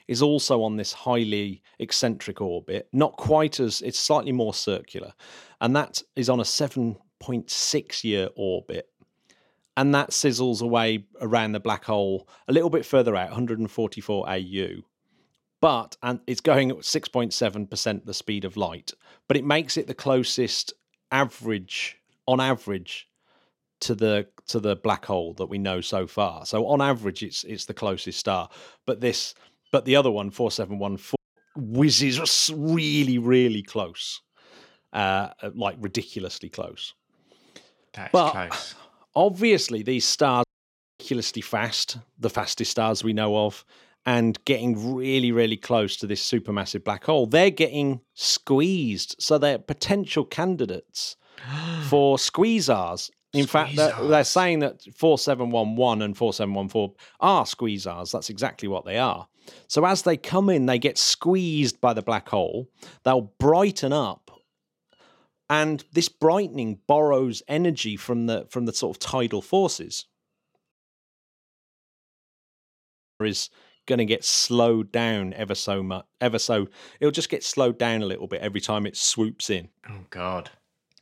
is also on this highly eccentric orbit not quite as it's slightly more circular and that is on a 7.6 year orbit and that sizzles away around the black hole a little bit further out 144 au but and it's going at 6.7% the speed of light but it makes it the closest average on average to the to the black hole that we know so far so on average it's it's the closest star but this but the other one 4714 whizzes really really close uh like ridiculously close that's close. Obviously, these stars ridiculously fast, the fastest stars we know of, and getting really, really close to this supermassive black hole, they're getting squeezed. So, they're potential candidates for squeezers. In squeezers. fact, they're, they're saying that 4711 and 4714 are squeezers. That's exactly what they are. So, as they come in, they get squeezed by the black hole, they'll brighten up and this brightening borrows energy from the from the sort of tidal forces star is going to get slowed down ever so much ever so it'll just get slowed down a little bit every time it swoops in oh god